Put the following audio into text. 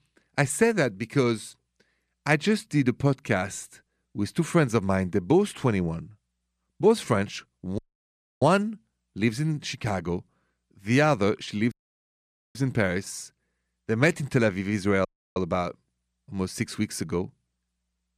I say that because I just did a podcast with two friends of mine. They're both 21, both French. One lives in Chicago, the other, she lives in Paris. They met in Tel Aviv, Israel, about almost six weeks ago.